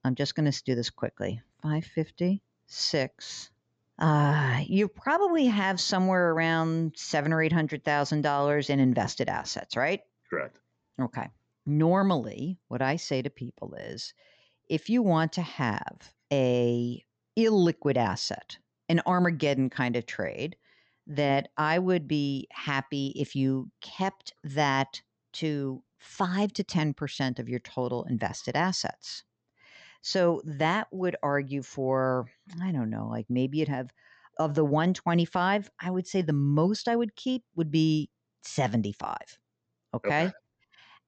I'm just going to do this quickly. 550? Five fifty six. Uh, you probably have somewhere around seven or eight hundred thousand dollars in invested assets, right? Correct. Okay. Normally, what I say to people is, if you want to have a illiquid asset. An Armageddon kind of trade that I would be happy if you kept that to five to 10% of your total invested assets. So that would argue for, I don't know, like maybe you'd have of the 125, I would say the most I would keep would be 75. Okay. okay.